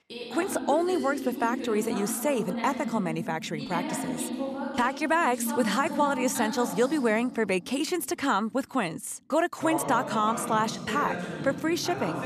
Quince only works with factories that use safe and ethical manufacturing practices. Pack your bags with high-quality essentials you'll be wearing for vacations to come with Quince. Go to quince.com/pack for free shipping